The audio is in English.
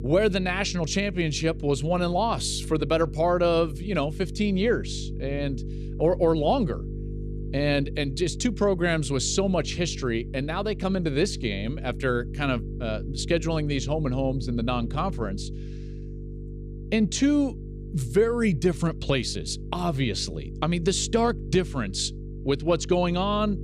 where the national championship was won and lost for the better part of you know 15 years and or, or longer and, and just two programs with so much history and now they come into this game after kind of uh, scheduling these home and homes in the non-conference in two very different places obviously i mean the stark difference with what's going on